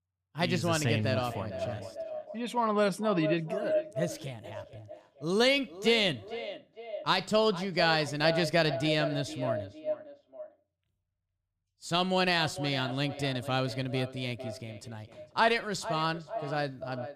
you i just want to get that off my chest and- you just want to let us know that you did good. This can't happen. LinkedIn. I told you guys, and I just got a DM this morning. Someone asked me on LinkedIn if I was going to be at the Yankees game tonight. I didn't respond because I'm